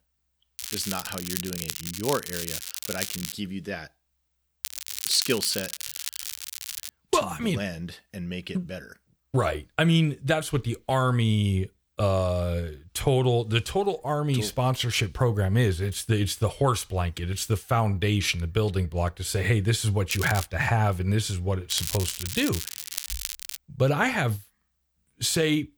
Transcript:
is not how you're doing it in your area, but I can give you that skill set to land well, I mean, and make it better. Right. I mean, that's what the army uh total the total army total. sponsorship program is. It's the it's the horse blanket. It's the foundation, the building block to say, hey, this is what you have to have and this is what it's supposed to do. But I have say